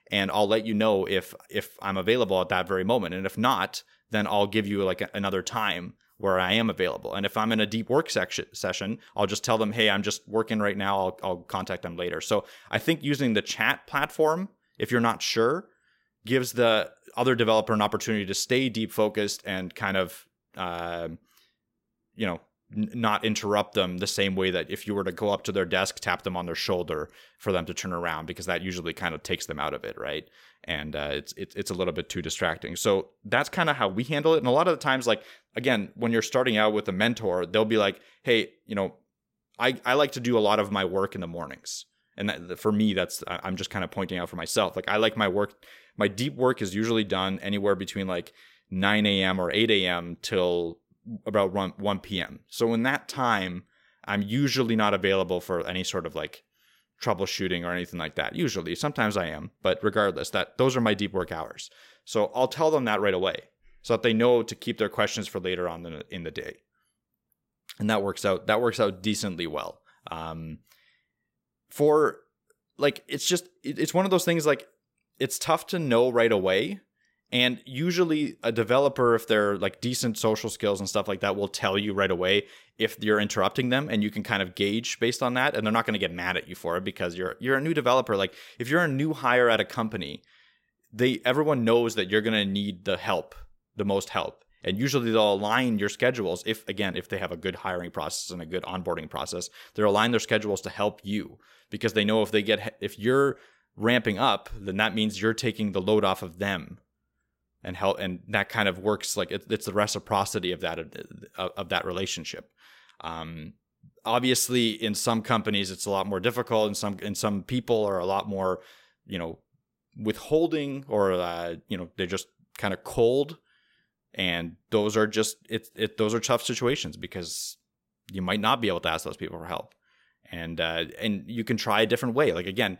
and I'll let you know if if I'm available at that very moment. And if not, then I'll give you like another time." where I am available. And if I'm in a deep work section session, I'll just tell them, Hey, I'm just working right now. I'll, I'll contact them later. So I think using the chat platform, if you're not sure gives the other developer an opportunity to stay deep focused and kind of, uh, you know, not interrupt them the same way that if you were to go up to their desk, tap them on their shoulder for them to turn around because that usually kind of takes them out of it, right? And it's uh, it's it's a little bit too distracting. So that's kind of how we handle it. And a lot of the times, like again, when you're starting out with a mentor, they'll be like, "Hey, you know, I I like to do a lot of my work in the mornings." And that, for me, that's I'm just kind of pointing out for myself. Like I like my work. My deep work is usually done anywhere between like 9 a.m. or 8 a.m. till about 1, 1 p.m so in that time i'm usually not available for any sort of like troubleshooting or anything like that usually sometimes i am but regardless that those are my deep work hours so i'll tell them that right away so that they know to keep their questions for later on the, in the day and that works out that works out decently well um, for like it's just it, it's one of those things like it's tough to know right away and usually a developer if they're like decent social skills and stuff like that will tell you right away if you're interrupting them and you can kind of gauge based on that and they're not going to get mad at you for it because you're you're a new developer like if you're a new hire at a company they everyone knows that you're going to need the help the most help and usually they'll align your schedules if again if they have a good hiring process and a good onboarding process they're align their schedules to help you because they know if they get if you're ramping up then that means you're taking the load off of them and help and that kind of works like it, it's the reciprocity of that of, of that relationship um, obviously in some companies it's a lot more difficult and some and some people are a lot more you know withholding or uh, you know they're just kind of cold and those are just it's it those are tough situations because you might not be able to ask those people for help and uh and you can try a different way like again